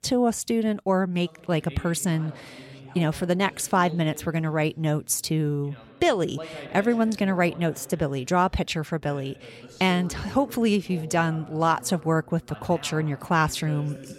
to a student or make like a person you know for the next 5 minutes we're going to write notes to Billy. Everyone's going to write notes to Billy, draw a picture for Billy, and hopefully if you've done lots of work with the culture in your classroom,